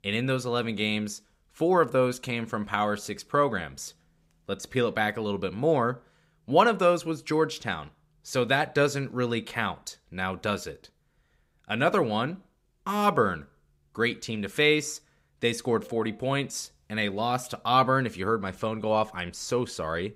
And in those 11 games, four of those came from Power Six programs. Let's peel it back a little bit more. One of those was Georgetown. So that doesn't really count now, does it? Another one, Auburn. Great team to face. They scored 40 points and a loss to Auburn. If you heard my phone go off, I'm so sorry.